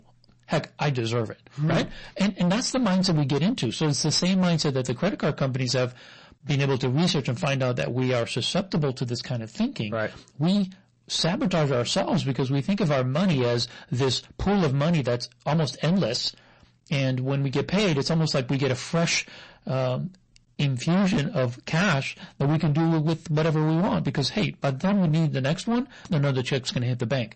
Heck, I deserve it. Mm. Right? And, and that's the mindset we get into. So it's the same mindset that the credit card companies have been able to research and find out that we are susceptible to this kind of thinking. Right. We sabotage ourselves because we think of our money as this pool of money that's almost endless. And when we get paid, it's almost like we get a fresh um, infusion of cash that we can do with whatever we want. Because hey, by then we need the next one. Another check's going to hit the bank,